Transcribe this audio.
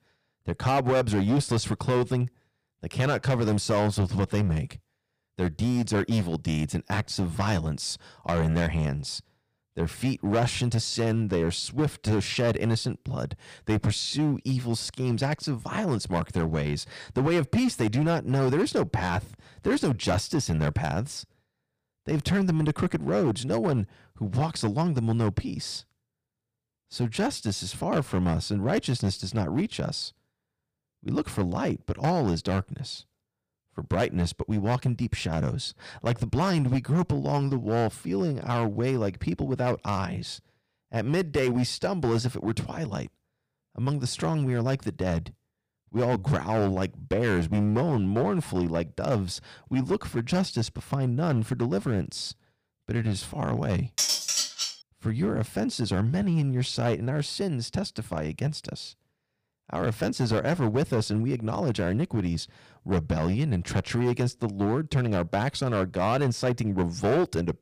Their cobwebs are useless for clothing. They cannot cover themselves with what they make. Their deeds are evil deeds, and acts of violence are in their hands. Their feet rush into sin. They are swift to shed innocent blood. They pursue evil schemes. Acts of violence mark their ways. The way of peace they do not know. There is no path, there is no justice in their paths. They have turned them into crooked roads. No one who walks along them will know peace. So justice is far from us, and righteousness does not reach us. We look for light, but all is darkness. For brightness, but we walk in deep shadows. Like the blind, we grope along the wall, feeling our way like people without eyes. At midday, we stumble as if it were twilight. Among the strong, we are like the dead. We all growl like bears. We moan mournfully like doves. We look for justice, but find none for deliverance. But it is far away. For your offenses are many in your sight, and our sins testify against us. Our offenses are ever with us, and we acknowledge our iniquities rebellion and treachery against the Lord, turning our backs on our God, inciting revolt and